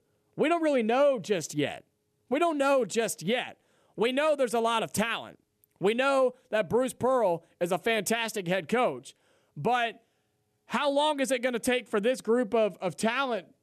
we don't really know just yet we don't know just yet we know there's a lot of talent. We know that Bruce Pearl is a fantastic head coach, but how long is it going to take for this group of, of talent